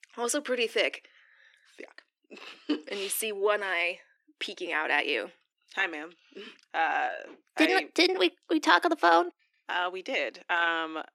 also pretty thick. Yeah. and you see one eye peeking out at you hi ma'am uh didn't, I, didn't we we talk on the phone uh we did um